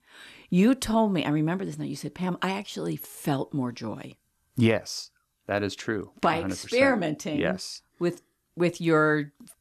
you told me i remember this now you said pam i actually felt more joy yes that is true by 100%. experimenting yes with with your